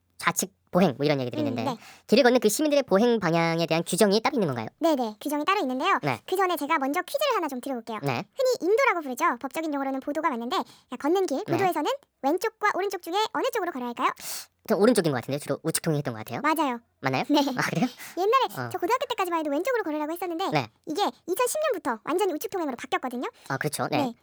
좌측 보행 뭐 이런 얘기들이 음, 있는데 네. 길을 걷는 그 시민들의 보행 방향에 대한 규정이 따로 있는 건가요? 네, 네 규정이 따로 있는데요. 네. 그 전에 제가 먼저 퀴즈를 하나 좀드려볼게요 네. 흔히 인도라고 부르죠. 법적인 용어로는 보도가 맞는데 걷는 길 보도에서는 네. 왼쪽과 오른쪽 중에 어느 쪽으로 걸어야 할까요? 전 오른쪽인 것 같은데요. 주로 우측 통행했던 것 같아요. 맞아요. 맞나요? 네. 아 그래요? 옛날에 어. 저 고등학교 때까지 만해도 왼쪽으로 걸으라고 했었는데 네. 이게 2010년부터 완전히 우측 통행으로 바뀌었거든요. 아 그렇죠. 네. 네.